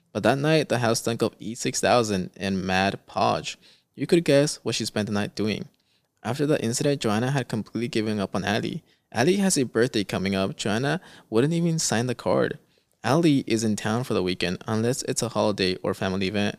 but that night the house stunk of e6000 and mad podge you could guess what she spent the night doing after the incident joanna had completely given up on ali ali has a birthday coming up joanna wouldn't even sign the card ali is in town for the weekend unless it's a holiday or family event